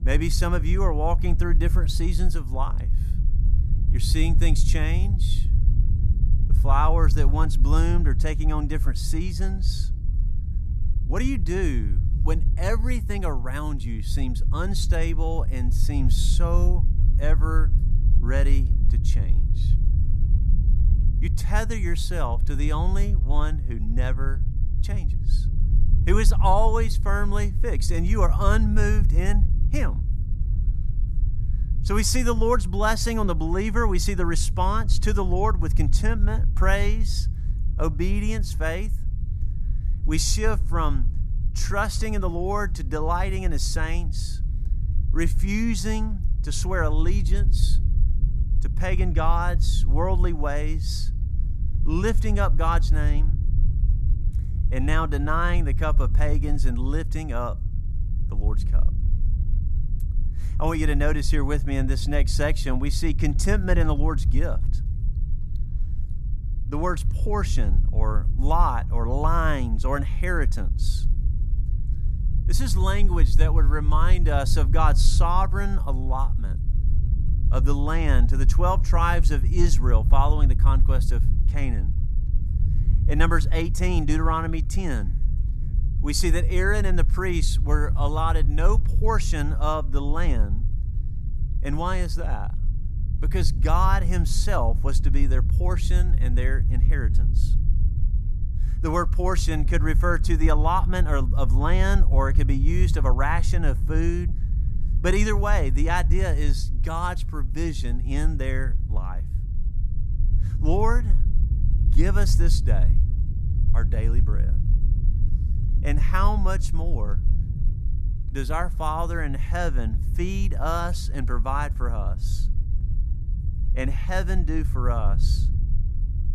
Maybe some of you are walking through different seasons of life, you're seeing things change. The flowers that once bloomed are taking on different seasons. What do you do when everything around you seems unstable and seems so ever ready to change? You tether yourself to the only one who never changes, who is always firmly fixed, and you are unmoved in him. So we see the Lord's blessing on the believer. We see the response to the Lord with contentment, praise, obedience, faith. We shift from trusting in the Lord to delighting in his saints, refusing to swear allegiance to pagan gods, worldly ways, lifting up God's name, and now denying the cup of pagans and lifting up the Lord's cup. I want you to notice here with me in this next section, we see contentment in the Lord's gift. The word's portion or lot or lines or inheritance. This is language that would remind us of God's sovereign allotment of the land to the 12 tribes of Israel following the conquest of Canaan. In Numbers 18, Deuteronomy 10, we see that Aaron and the priests were allotted no portion of the land. And why is that? Because God Himself was to be their portion and their inheritance. The word portion could refer to the allotment of land or it could be used of a ration of food. But either way, the idea is God's provision in their life. Lord, give us this day our daily bread. And how much more does our Father in heaven feed us and provide for us, and heaven do for us,